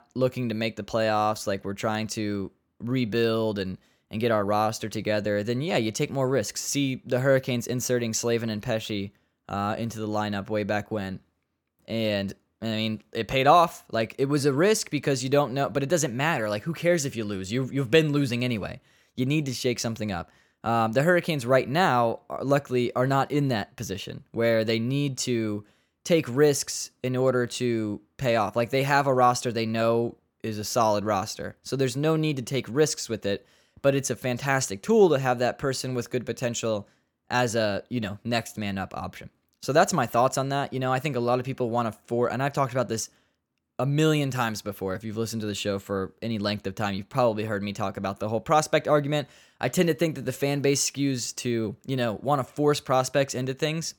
looking to make the playoffs, like we're trying to rebuild and and get our roster together, then yeah, you take more risks. See the Hurricanes inserting Slavin and Pesci uh, into the lineup way back when, and. I mean, it paid off. Like, it was a risk because you don't know, but it doesn't matter. Like, who cares if you lose? You've, you've been losing anyway. You need to shake something up. Um, the Hurricanes, right now, are, luckily, are not in that position where they need to take risks in order to pay off. Like, they have a roster they know is a solid roster. So, there's no need to take risks with it, but it's a fantastic tool to have that person with good potential as a, you know, next man up option so that's my thoughts on that you know i think a lot of people want to for and i've talked about this a million times before if you've listened to the show for any length of time you've probably heard me talk about the whole prospect argument i tend to think that the fan base skews to you know want to force prospects into things